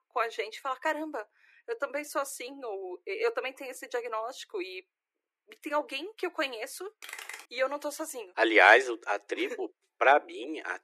com a gente, e falar caramba, eu também sou assim ou eu também tenho esse diagnóstico e tem alguém que eu conheço e eu não estou sozinho. Aliás, a tribo para mim a